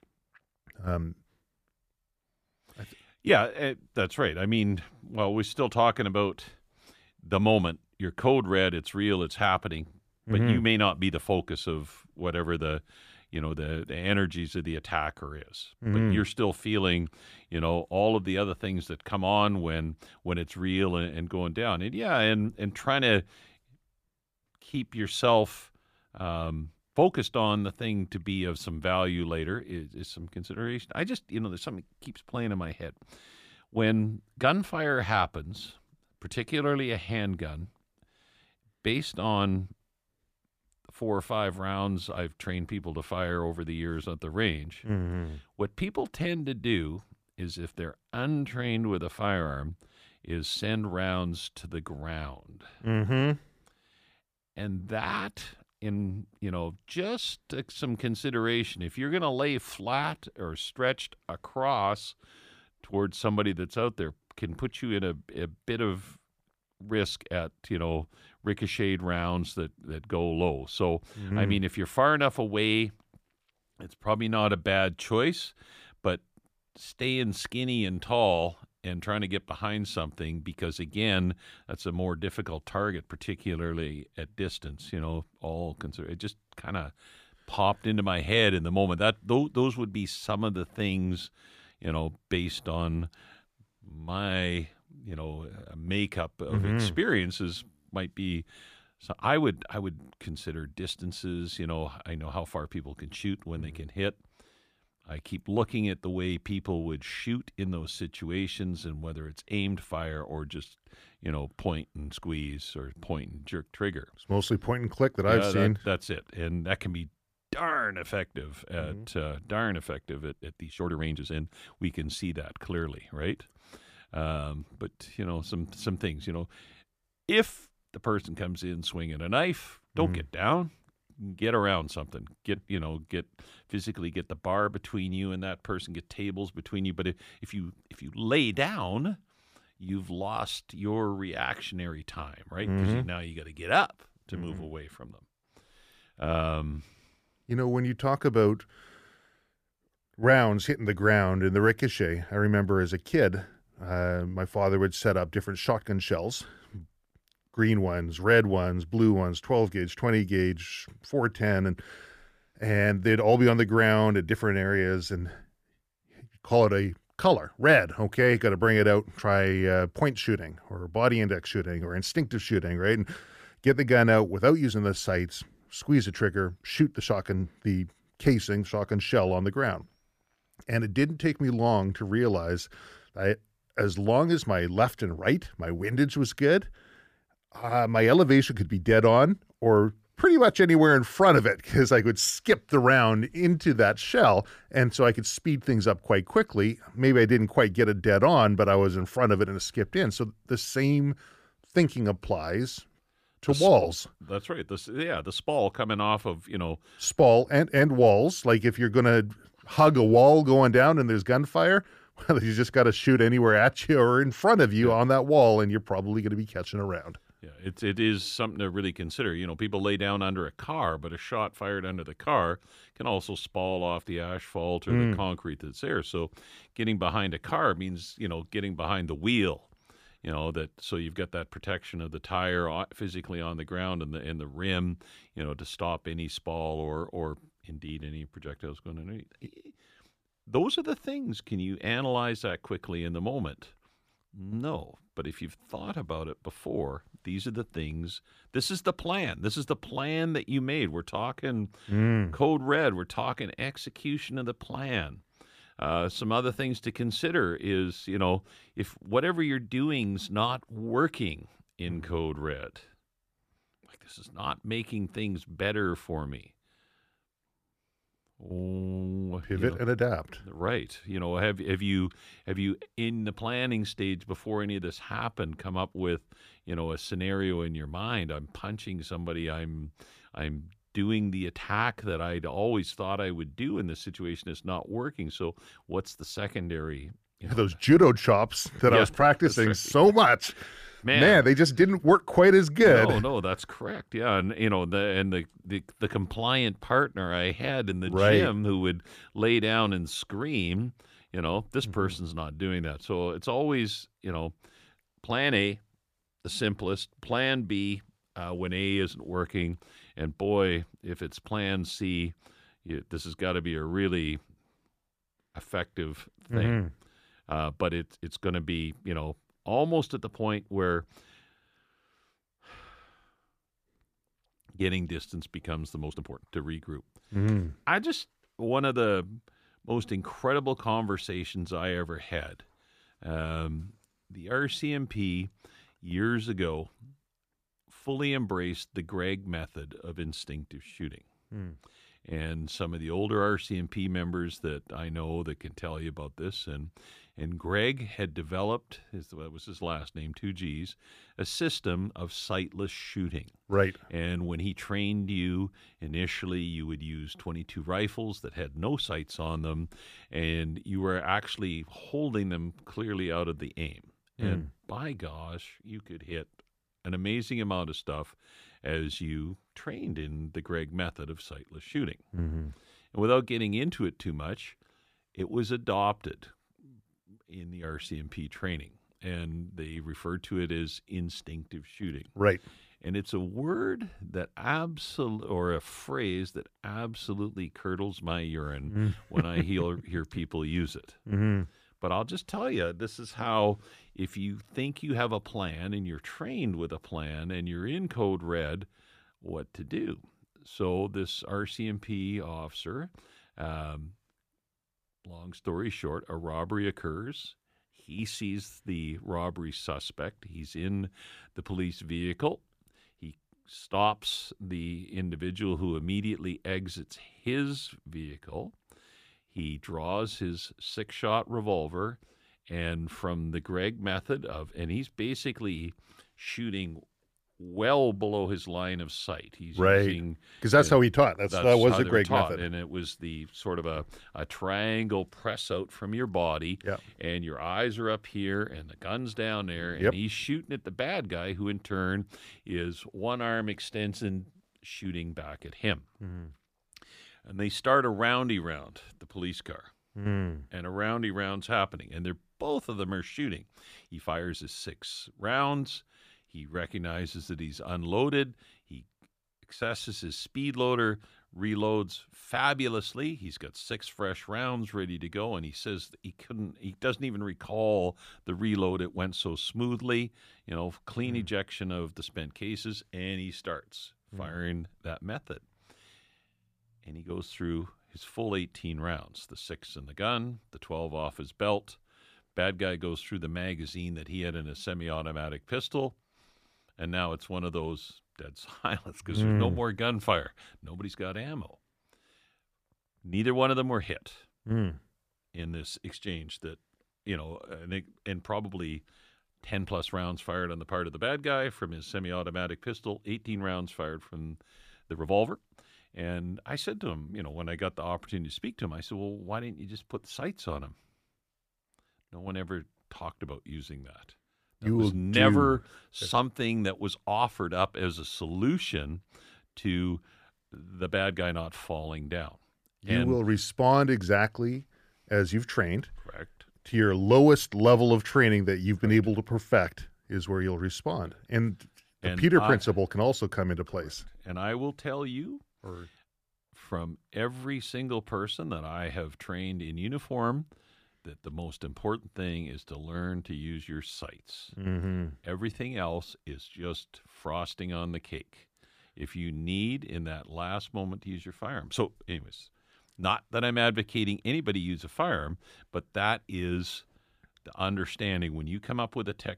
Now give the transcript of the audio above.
Um, th- yeah, it, that's right. I mean, while well, we're still talking about the moment your code read, it's real, it's happening, but mm-hmm. you may not be the focus of whatever the you know, the the energies of the attacker is. Mm-hmm. But you're still feeling, you know, all of the other things that come on when when it's real and, and going down. And yeah, and and trying to keep yourself um focused on the thing to be of some value later is, is some consideration. I just you know, there's something that keeps playing in my head. When gunfire happens, particularly a handgun, based on four or five rounds i've trained people to fire over the years at the range mm-hmm. what people tend to do is if they're untrained with a firearm is send rounds to the ground mm-hmm. and that in you know just took some consideration if you're going to lay flat or stretched across towards somebody that's out there can put you in a, a bit of Risk at you know ricocheted rounds that that go low. So mm-hmm. I mean, if you're far enough away, it's probably not a bad choice. But staying skinny and tall and trying to get behind something because again, that's a more difficult target, particularly at distance. You know, all consider it just kind of popped into my head in the moment that th- those would be some of the things you know based on my you know a makeup of mm-hmm. experiences might be so i would i would consider distances you know i know how far people can shoot when mm-hmm. they can hit i keep looking at the way people would shoot in those situations and whether it's aimed fire or just you know point and squeeze or point and jerk trigger it's mostly point and click that uh, i've that, seen that's it and that can be darn effective at mm-hmm. uh, darn effective at at these shorter ranges and we can see that clearly right um, but you know, some, some things, you know, if the person comes in swinging a knife, don't mm-hmm. get down, get around something, get, you know, get physically, get the bar between you and that person, get tables between you. But if, if you, if you lay down, you've lost your reactionary time, right? Mm-hmm. Now you got to get up to mm-hmm. move away from them. Um. You know, when you talk about rounds hitting the ground in the ricochet, I remember as a kid, uh, my father would set up different shotgun shells, green ones, red ones, blue ones, 12 gauge, 20 gauge, 410, and and they'd all be on the ground at different areas. And call it a color, red. Okay, got to bring it out, and try uh, point shooting or body index shooting or instinctive shooting, right? And get the gun out without using the sights, squeeze the trigger, shoot the shotgun, the casing, shotgun shell on the ground. And it didn't take me long to realize that I. As long as my left and right, my windage was good. Uh, my elevation could be dead on or pretty much anywhere in front of it, because I could skip the round into that shell, and so I could speed things up quite quickly. Maybe I didn't quite get a dead on, but I was in front of it and it skipped in. So the same thinking applies to the sp- walls. That's right. This yeah, the spall coming off of you know spall and and walls. Like if you're gonna hug a wall going down and there's gunfire. you just got to shoot anywhere at you or in front of you yeah. on that wall, and you're probably going to be catching around. Yeah, it's, it is something to really consider. You know, people lay down under a car, but a shot fired under the car can also spall off the asphalt or mm. the concrete that's there. So, getting behind a car means you know getting behind the wheel. You know that so you've got that protection of the tire physically on the ground and the and the rim. You know to stop any spall or or indeed any projectiles going underneath those are the things. can you analyze that quickly in the moment? No, but if you've thought about it before, these are the things. this is the plan. This is the plan that you made. We're talking mm. code red, we're talking execution of the plan. Uh, some other things to consider is you know if whatever you're doings not working in Code red, like this is not making things better for me. Oh, pivot you know, and adapt. Right. You know, have, have you, have you in the planning stage before any of this happened, come up with, you know, a scenario in your mind, I'm punching somebody, I'm, I'm doing the attack that I'd always thought I would do in this situation, it's not working. So what's the secondary. You know, Those judo chops that yeah, I was practicing right. so much. Man. Man, they just didn't work quite as good. Oh no, no, that's correct. Yeah, and you know the and the the, the compliant partner I had in the right. gym who would lay down and scream, you know, this mm-hmm. person's not doing that. So it's always, you know, plan A, the simplest, plan B uh, when A isn't working, and boy, if it's plan C, you, this has got to be a really effective thing. Mm-hmm. Uh, but it, it's, it's going to be, you know, Almost at the point where getting distance becomes the most important to regroup. Mm. I just, one of the most incredible conversations I ever had, um, the RCMP years ago fully embraced the Greg method of instinctive shooting and some of the older RCMP members that I know that can tell you about this. And, and Greg had developed his, what was his last name? Two G's, a system of sightless shooting. Right. And when he trained you, initially you would use 22 rifles that had no sights on them. And you were actually holding them clearly out of the aim mm-hmm. and by gosh, you could hit an amazing amount of stuff as you trained in the Greg method of sightless shooting. Mm-hmm. And without getting into it too much, it was adopted in the RCMP training and they referred to it as instinctive shooting. Right. And it's a word that absolute or a phrase that absolutely curdles my urine when I hear, hear people use it. Mm-hmm. But I'll just tell you this is how, if you think you have a plan and you're trained with a plan and you're in code red, what to do. So, this RCMP officer, um, long story short, a robbery occurs. He sees the robbery suspect. He's in the police vehicle. He stops the individual who immediately exits his vehicle. He draws his six shot revolver and from the Greg method of, and he's basically shooting well below his line of sight. He's right. using. Cause that's the, how he taught, that's, that's that was the great method. And it was the sort of a, a triangle press out from your body yep. and your eyes are up here and the guns down there yep. and he's shooting at the bad guy who in turn is one arm extends and shooting back at him. mm mm-hmm and they start a roundy round the police car mm. and a roundy rounds happening and they're both of them are shooting he fires his six rounds he recognizes that he's unloaded he accesses his speed loader reloads fabulously he's got six fresh rounds ready to go and he says that he couldn't he doesn't even recall the reload it went so smoothly you know clean mm. ejection of the spent cases and he starts firing mm. that method and he goes through his full 18 rounds the six in the gun, the 12 off his belt. Bad guy goes through the magazine that he had in a semi automatic pistol. And now it's one of those dead silence because mm. there's no more gunfire. Nobody's got ammo. Neither one of them were hit mm. in this exchange that, you know, and, it, and probably 10 plus rounds fired on the part of the bad guy from his semi automatic pistol, 18 rounds fired from the revolver. And I said to him, you know, when I got the opportunity to speak to him, I said, well, why didn't you just put sights on him? No one ever talked about using that. It was will never do. something that was offered up as a solution to the bad guy not falling down. You and will respond exactly as you've trained. Correct. To your lowest level of training that you've correct. been able to perfect is where you'll respond. And the and Peter I, principle can also come into place. And I will tell you. Or... From every single person that I have trained in uniform, that the most important thing is to learn to use your sights. Mm-hmm. Everything else is just frosting on the cake. If you need, in that last moment, to use your firearm. So, anyways, not that I'm advocating anybody use a firearm, but that is the understanding. When you come up with a